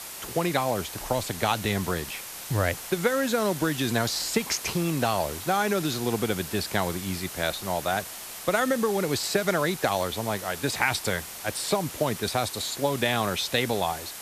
twenty dollars to cross a goddamn bridge? Right. The Verizono Bridge is now sixteen dollars. Now I know there's a little bit of a discount with the Easy Pass and all that. But I remember when it was seven or eight dollars, I'm like, all right, this has to at some point this has to slow down or stabilize.